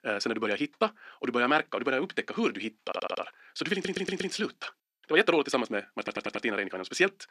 Sen så när du börjar hitta och du börjar märka och du börjar upptäcka hur du hittar, så du vill inte sluta. Det var jätteroligt tillsammans med Martina Rejnekainen. Speciellt,